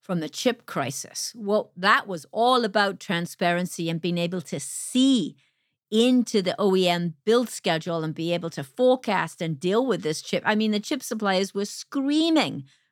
from the chip crisis, well, that was all about transparency and being able to see into the OEM build schedule and be able to forecast and deal with this chip. I mean, the chip suppliers were screaming